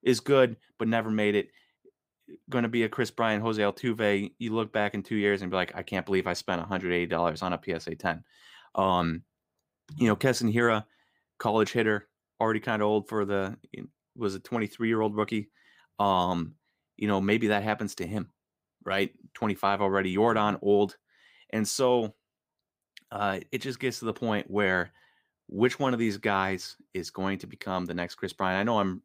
is good, but never made it going to be a Chris Bryant, Jose Altuve. You look back in two years and be like, I can't believe I spent $180 on a PSA 10 you know Kesson Hira college hitter already kind of old for the was a 23-year-old rookie um you know maybe that happens to him right 25 already jordan old and so uh, it just gets to the point where which one of these guys is going to become the next Chris Bryant I know I'm